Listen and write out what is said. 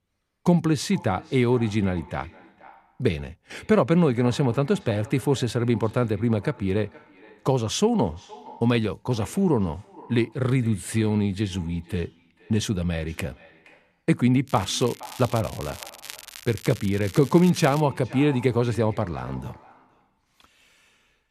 complessità e originalità. Bene, però per noi che non siamo tanto esperti, forse sarebbe importante prima capire cosa sono, o meglio, cosa furono le riduzioni gesuite nel Sud America. E quindi passo la parola per capire, cominciamo a capire di che cosa stiamo parlando.